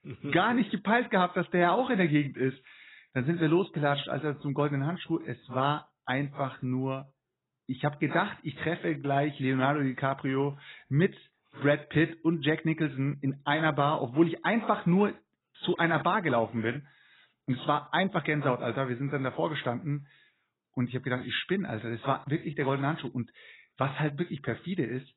Gar nicht gepeilt gehabt, dass der auch in der Gegend ist. Dann sind wir losgelatscht, Alter, zum goldenen Handschuh. Es war einfach nur. Ich habe gedacht, ich treffe gleich Leonardo DiCaprio mit Brad Pitt und Jack Nicholson in einer Bar, obwohl ich einfach nur zu einer Bar gelaufen bin. Und es war einfach gänsehaut, Alter. Wir sind dann davor gestanden und ich habe gedacht, ich spinne, Alter. Das war wirklich der goldene Handschuh und was halt wirklich perfide ist,